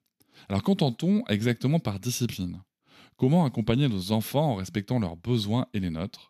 Alors qu'entend-on exactement par discipline Comment accompagner nos enfants en respectant leurs besoins et les nôtres